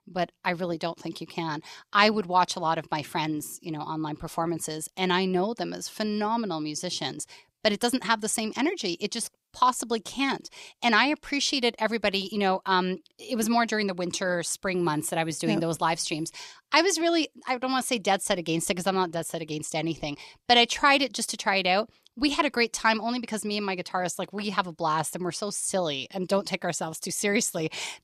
but i really don't think you can i would watch a lot of my friends you know online performances and i know them as phenomenal musicians but it doesn't have the same energy it just Possibly can't. And I appreciated everybody. You know, um, it was more during the winter, or spring months that I was doing yeah. those live streams. I was really, I don't want to say dead set against it because I'm not dead set against anything, but I tried it just to try it out. We had a great time only because me and my guitarist, like we have a blast and we're so silly and don't take ourselves too seriously